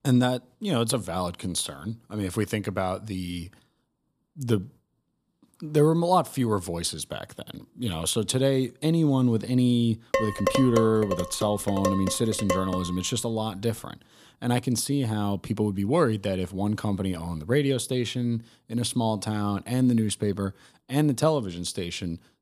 And that, you know, it's a valid concern. I mean, if we think about the, the, there were a lot fewer voices back then you know so today anyone with any with a computer with a cell phone i mean citizen journalism it's just a lot different and i can see how people would be worried that if one company owned the radio station in a small town and the newspaper and the television station